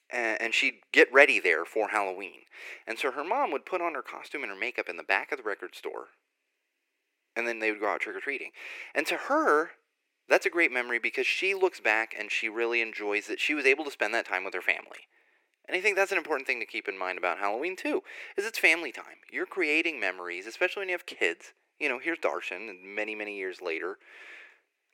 and, and she'd get ready there for Halloween. And so her mom would put on her costume and her makeup in the back of the record store. And then they would go out trick-or-treating. And to her, that's a great memory because she looks back and she really enjoys that She was able to spend that time with her family. And I think that's an important thing to keep in mind about Halloween, too, is it's family time. You're creating memories, especially when you have kids. You know, here's Darshan many, many years later